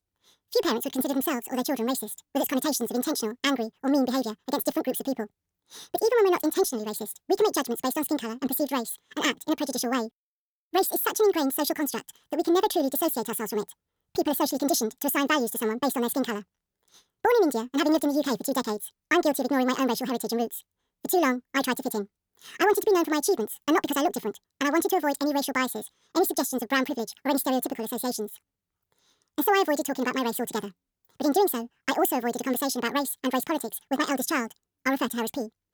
Few parents would consider themselves or their children racist, with its connotations of intentional, angry, or mean behaviour against different groups of people. But even when we're not intentionally racist, we can make judgments based on skin colour and perceived race, and act in a prejudicial way. Race is such an ingrained social construct that we can never truly dissociate ourselves from it. People are socially conditioned to assign values to someone based on their skin colour. Born in India and having lived in the UK for two decades, I'm guilty of ignoring my own racial heritage and roots. For too long, I tried to fit in. I wanted to be known for my achievements and not because I look different, and I wanted to avoid any racial biases, any suggestions of brown privilege, or any stereotypical associations. And so I avoided talking about my race altogether. But in doing so, I also avoided a conversation about race and race politics with my eldest child, I'll refer to her as P,